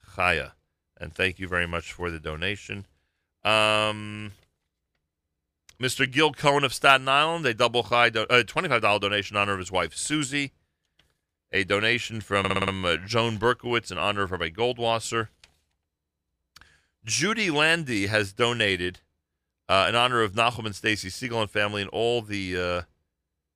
Chaya. And thank you very much for the donation. Um. Mr. Gil Cohen of Staten Island, a double high, do- uh, twenty-five dollar donation in honor of his wife Susie. A donation from uh, Joan Berkowitz in honor of her by Goldwasser. Judy Landy has donated uh, in honor of Nachum and Stacy Siegel and family, and all the